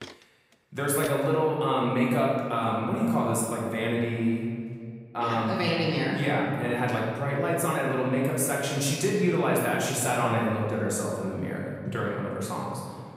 There's like a little um, makeup, um, what do you call this? Like vanity. Um, yeah, a vanity mirror. Yeah. And it had like bright lights on it and little makeup section. She did utilize that. She sat on it and looked at herself in the mirror that, during one of her songs.